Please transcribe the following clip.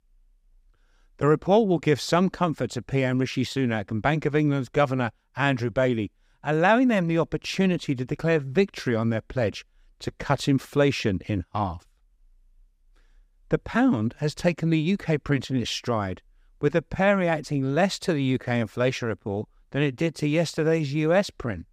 The report will give some comfort to PM Rishi Sunak and Bank of England's Governor Andrew Bailey, allowing them the opportunity to declare victory on their pledge to cut inflation in half. The pound has taken the UK print in its stride, with the pair reacting less to the UK inflation report than it did to yesterday's US print.